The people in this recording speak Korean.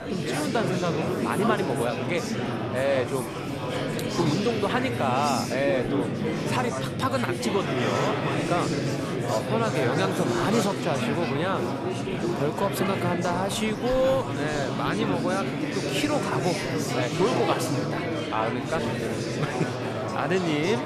좀 찌운다는 생각으로 좀 많이 많이 먹어야 그게, 예, 좀, 또 운동도 하니까, 예, 또, 살이 팍팍은 안 찌거든요. 그러니까, 어, 편하게 영양소 많이 섭취하시고, 그냥, 좀 벌크업 생각한다 하시고, 예, 많이 먹어야 그게 또 키로 가고, 네, 좋을 것 같습니다. 아, 그러니까, 우리 아드님,